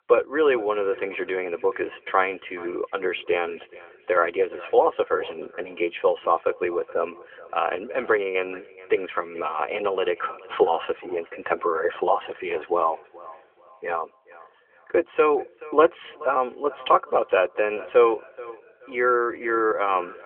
but really one of the things you're doing in the book is trying to understand their ideas as philosophers and, and engage philosophically with them, uh, and, and bringing in things from uh, analytic philosophy and contemporary philosophy as well. Yeah, good. So let's um, let's talk about that then. So you're you're um,